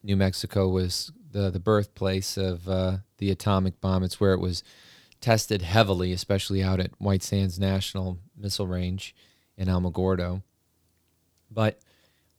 New Mexico was the the birthplace of uh, the atomic bomb. It's where it was tested heavily, especially out at White Sands National Missile Range in Alamogordo. But.